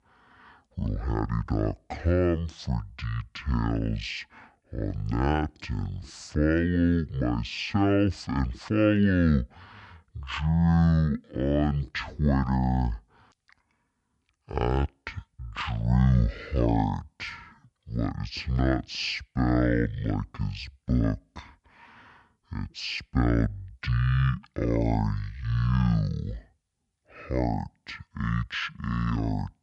rohattie.com for details on that. And follow myself and follow Drew on Twitter, at Drew Hart. But it's not spelled like his book. It's spelled D-R-U. Heart H A R